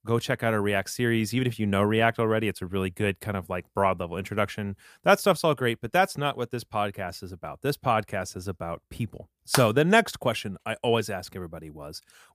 Go check out our React series. Even if you know React already, it's a really good kind of like broad level introduction. That stuff's all great, but that's not what this podcast is about. This podcast is about people. So the next question I always ask everybody was